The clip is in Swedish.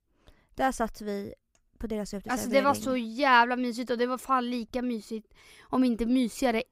Där satt vi Alltså det var så jävla mysigt och det var fan lika mysigt om inte mysigare